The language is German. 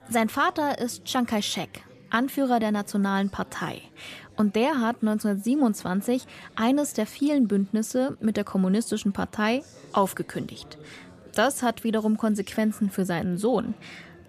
Sein Vater ist Chiang Kai-shek, Anführer der Nationalen Partei und der hat 1927 eines der vielen Bündnisse mit der kommunistischen Partei aufgekündigt. Das hat wiederum Konsequenzen für seinen Sohn,